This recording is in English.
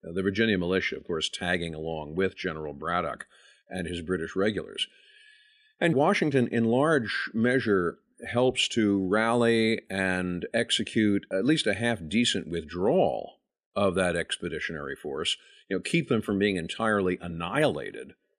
the virginia militia of course tagging along with general braddock and his british regulars and washington in large measure helps to rally and execute at least a half decent withdrawal of that expeditionary force you know keep them from being entirely annihilated